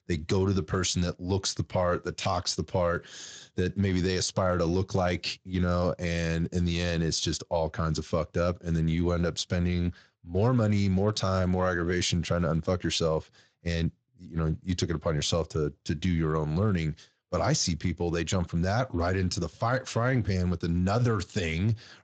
They go to the person that looks the part that talks the part that maybe they aspire to look like, you know, and in the end it's just all kinds of fucked up. And then you end up spending more money, more time, more aggravation, trying to unfuck yourself and, you know you took it upon yourself to to do your own learning but i see people they jump from that right into the fire, frying pan with another thing